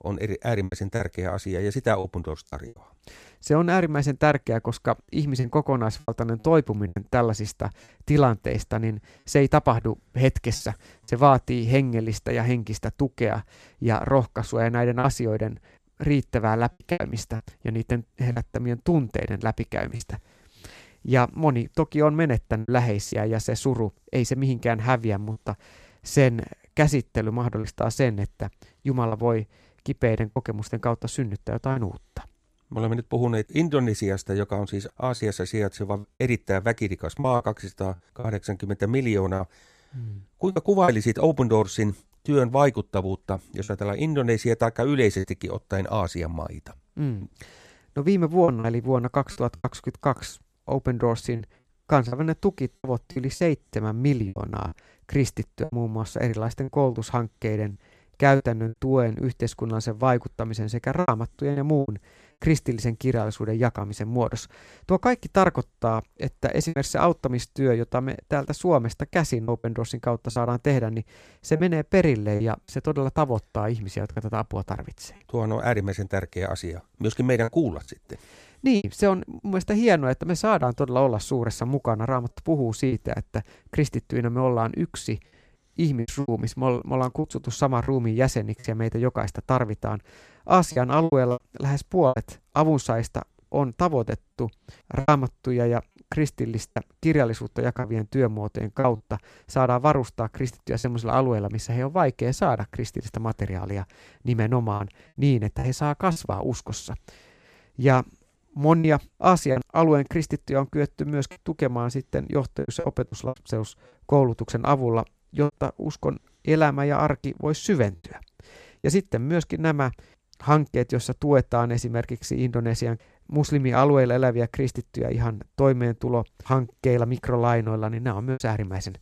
on eri, äärimmäisen tärkeä asia ja sitä open doors tarjoaa. Se on äärimmäisen tärkeää, koska ihmisen kokonaisvaltainen toipuminen tällaisista tilanteista, niin se ei tapahdu hetkessä. Se vaatii hengellistä ja henkistä tukea ja rohkaisua ja näiden asioiden riittävää läpikäymistä ja niiden herättämien tunteiden läpikäymistä. Ja moni toki on menettänyt läheisiä ja se suru ei se mihinkään häviä, mutta sen... Käsittely mahdollistaa sen, että Jumala voi kipeiden kokemusten kautta synnyttää jotain uutta. Me Olemme nyt puhuneet Indonesiasta, joka on siis Aasiassa sijaitseva erittäin väkirikas maa, 280 miljoonaa. Mm. Kuinka kuvailisit Open Doorsin työn vaikuttavuutta, jos ajatellaan Indonesia taikka yleisestikin ottaen Aasian maita? Mm. No viime vuonna, eli vuonna 2022, Open Doorsin kansainvälinen tuki tavoitti yli 7 miljoonaa kristittyä muun muassa erilaisten koulutushankkeiden käytännön tuen, yhteiskunnallisen vaikuttamisen sekä raamattujen ja muun kristillisen kirjallisuuden jakamisen muodossa. Tuo kaikki tarkoittaa, että esimerkiksi se auttamistyö, jota me täältä Suomesta käsin Open Doorsin kautta saadaan tehdä, niin se menee perille ja se todella tavoittaa ihmisiä, jotka tätä apua tarvitsevat. Tuo on äärimmäisen tärkeä asia. Myöskin meidän kuulla sitten. Niin, se on mielestäni hienoa, että me saadaan todella olla suuressa mukana. Raamattu puhuu siitä, että kristittyinä me ollaan yksi ihmisruumis. Me ollaan kutsuttu saman ruumiin jäseniksi ja meitä jokaista tarvitaan. asian alueella lähes puolet avunsaista on tavoitettu raamattuja ja kristillistä kirjallisuutta jakavien työmuotojen kautta saadaan varustaa kristittyjä sellaisilla alueella, missä he on vaikea saada kristillistä materiaalia nimenomaan niin, että he saa kasvaa uskossa. Ja monia asian alueen kristittyjä on kyetty myöskin tukemaan sitten johtajuus- ja opetuslapseuskoulutuksen avulla, jotta uskon elämä ja arki voi syventyä. Ja sitten myöskin nämä hankkeet, joissa tuetaan esimerkiksi Indonesian muslimialueilla eläviä kristittyjä ihan hankkeilla mikrolainoilla, niin nämä on myös äärimmäisen